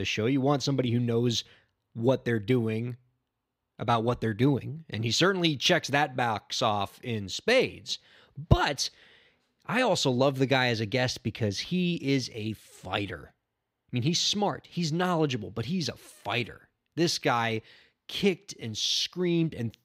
show, you want somebody who knows what they're doing about what they're doing. And he certainly checks that box off in spades. But. I also love the guy as a guest because he is a fighter. I mean, he's smart, he's knowledgeable, but he's a fighter. This guy kicked and screamed and